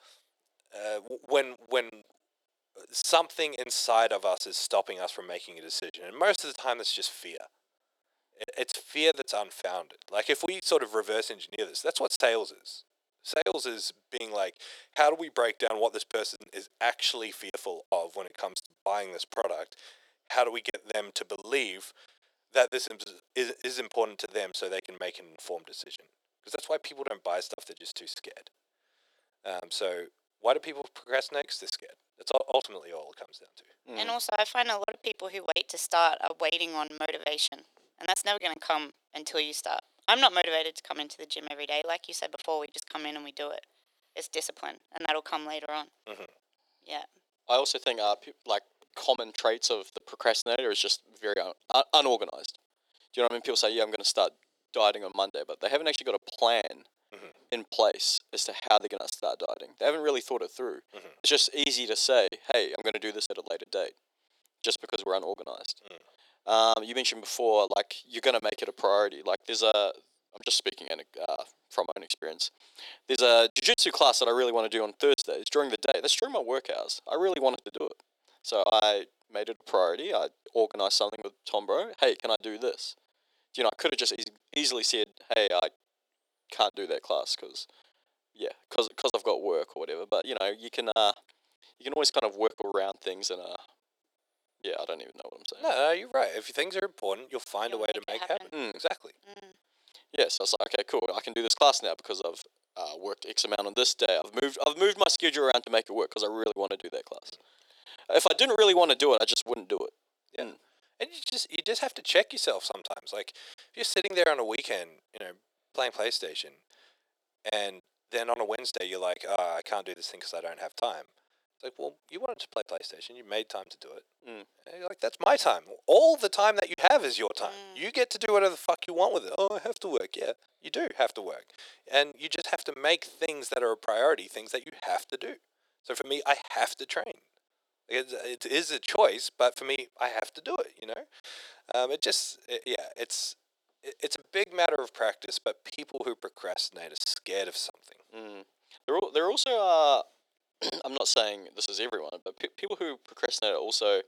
uh, when when something inside of us is stopping us from making a decision. And most of the time, it's just fear. It, it's fear that's unfounded. Like, if we sort of reverse engineer this, that's what sales is. Sales is being like, how do we break down what this person is actually fearful of when it comes to buying this product? How do we get them to believe that this is, is, is important to them so they can make an informed decision? Because that's why people don't buy stuff, they're just too scared. Um, so, why do people procrastinate? Because they're scared. That's all ultimately all it comes down to. Mm. And also, I find a lot of people who wait to start are waiting on motivation. And that's never going to come until you start. I'm not motivated to come into the gym every day. Like you said before, we just come in and we do it. It's discipline. And that'll come later on. Mm-hmm. Yeah. I also think, uh, like, common traits of the procrastinator is just very un- un- unorganized. Do you know what I mean? People say, yeah, I'm going to start dieting on Monday. But they haven't actually got a plan. Mm-hmm. In place as to how they're going to start dieting. They haven't really thought it through. Mm-hmm. It's just easy to say, hey, I'm going to do this at a later date just because we're unorganized. Mm. Um, you mentioned before, like, you're going to make it a priority. Like, there's a, I'm just speaking in a, uh, from my own experience, there's a jujitsu class that I really want to do on Thursdays during the day. That's during my work hours. I really wanted to do it. So I made it a priority. I organized something with Tom Bro. Hey, can I do this? You know, I could have just e- easily said, hey, I, can't do that class because, yeah, because because I've got work or whatever. But you know, you can uh, you can always kind of work around things and uh, yeah. I don't even know what I'm saying. No, no you're right. If things are important, you'll find you'll a way make to it make happen. happen. Mm. Exactly. Mm. Yeah, so it's like okay, cool. I can do this class now because I've uh, worked X amount on this day. I've moved. I've moved my schedule around to make it work because I really want to do that class. Mm. If I didn't really want to do it, I just wouldn't do it. Yeah. Mm. And you just you just have to check yourself sometimes. Like if you're sitting there on a weekend, you know. Playing PlayStation, and then on a Wednesday, you're like, oh, I can't do this thing because I don't have time. It's like, well, you wanted to play PlayStation, you made time to do it. Mm. And you're like, that's my time. All the time that you have is your time. Mm. You get to do whatever the fuck you want with it. Oh, I have to work. Yeah, you do have to work. And you just have to make things that are a priority, things that you have to do. So for me, I have to train. It, it is a choice, but for me, I have to do it. You know, um, it just, it, yeah, it's. It's a big matter of practice, but people who procrastinate are scared of something. There, mm. there they're also uh, are. I'm not saying this is everyone, but pe- people who procrastinate are also